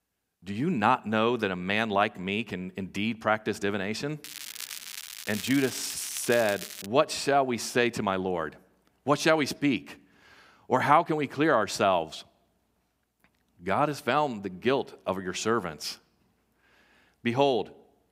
Do you not know that a man like me can indeed practice divination? And Judas said, What shall we say to my Lord? What shall we speak? Or how can we clear ourselves? God has found the guilt of your servants. Behold,